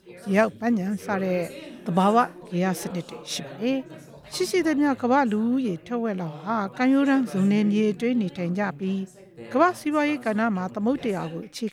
့ရောက်ပညာစားတဲ့သဘာဝဂေဟစနစ်တွေရှိပါတယ်။ရှိရှိသမျှကဘာလူကြီးထွက်ဝက်လာဟာကမ်းရိုးတန်းဇုန်내မြေတွင်းနေထိုင်ကြပြီးကဘာစီပွားရေးကဏ္ဍမှာတမုတ်တရာကိုအခြေ